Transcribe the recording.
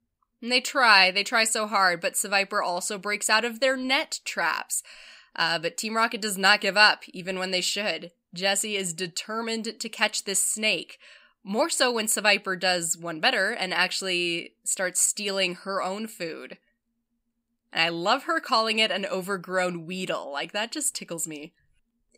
And they try, they try so hard, but Saviper also breaks out of their net traps. Uh, but Team Rocket does not give up, even when they should. Jessie is determined to catch this snake. More so when Saviper does one better and actually starts stealing her own food. I love her calling it an overgrown weedle. Like, that just tickles me.